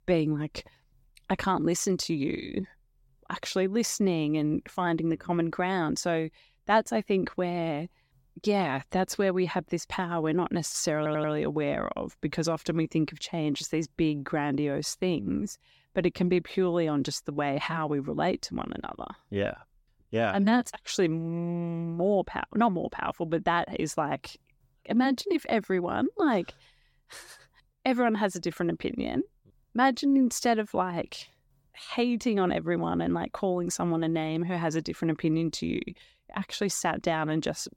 being like I can't listen to you actually listening and finding the common ground so that's i think where yeah that's where we have this power we're not necessarily aware of because often we think of change as these big grandiose things but it can be purely on just the way how we relate to one another yeah yeah and that's actually more power not more powerful but that is like imagine if everyone like everyone has a different opinion imagine instead of like hating on everyone and like calling someone a name who has a different opinion to you actually sat down and just